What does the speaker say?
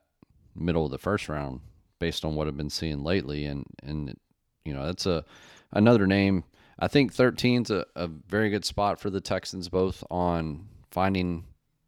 middle of the first round based on what I've been seeing lately, and and it, you know that's a another name. I think 13 is a, a very good spot for the Texans, both on finding